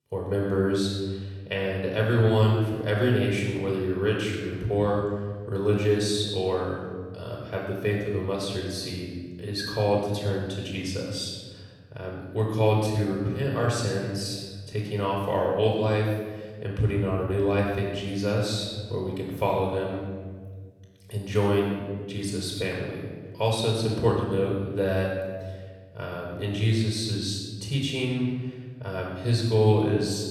or members and everyone from every nation, whether you're rich or you're poor, religious, or um, have the faith of a mustard seed, is called to turn to Jesus. Um, we're called to repent our sins, taking off our old life and putting on a new life in Jesus, where we can follow Him and join Jesus' family. Also, it's important to note that um, in Jesus' teaching, um, his goal is